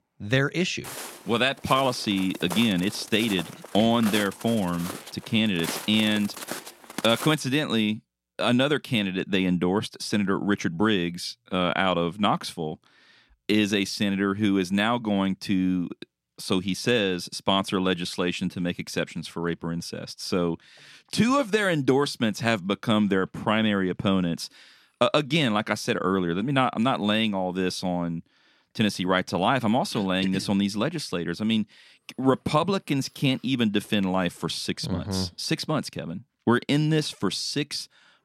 their issue well that policy again it's stated on their form to candidates and uh, coincidentally Another candidate they endorsed, Senator Richard Briggs, uh, out of Knoxville, is a senator who is now going to, so he says, sponsor legislation to make exceptions for rape or incest. So, two of their endorsements have become their primary opponents. Uh, again, like I said earlier, let me not—I'm not laying all this on Tennessee Right to Life. I'm also laying this on these legislators. I mean, Republicans can't even defend life for six months. Mm-hmm. Six months, Kevin. We're in this for six. months.